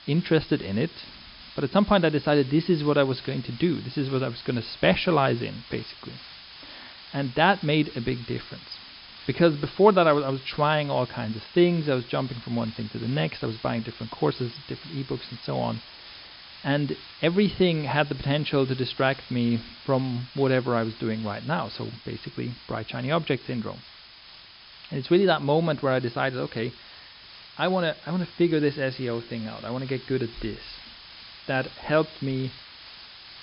interested in it. But at some point, I decided this is what I was going to do. This is what I was going to specialize in, basically. And that made a big difference. Because before that, I, w- I was trying all kinds of things. I was jumping from one thing to the next. I was buying different courses, different ebooks, and so on. And everything had the potential to distract me from whatever I was doing right now, so basically bright shiny object syndrome and It's really that moment where I decided okay i want to I want to figure this SEO thing out. I want to get good at this that helped me